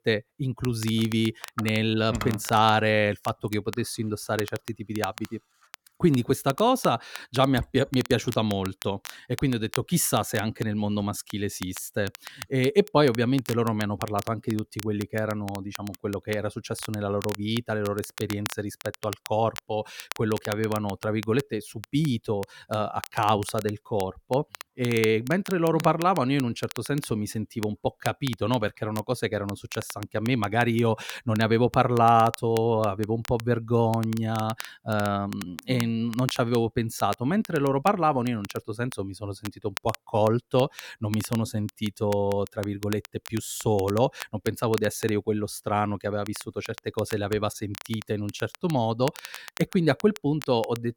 inclusivi nel pensare il fatto che io potessi indossare certi tipi di abiti. Quindi questa cosa già mi è piaciuta molto e quindi ho detto chissà se anche nel mondo maschile esiste. E, e poi ovviamente loro mi hanno parlato anche di tutti quelli che erano, diciamo, quello che era successo nella loro vita, le loro esperienze rispetto al corpo, quello che avevano, tra virgolette, subito uh, a causa del corpo e mentre loro parlavano io in un certo senso mi sentivo un po' capito no? perché erano cose che erano successe anche a me magari io non ne avevo parlato, avevo un po' vergogna um, e non ci avevo pensato mentre loro parlavano io in un certo senso mi sono sentito un po' accolto non mi sono sentito, tra virgolette, più solo non pensavo di essere io quello strano che aveva vissuto certe cose e le aveva sentite in un certo modo e quindi a quel punto ho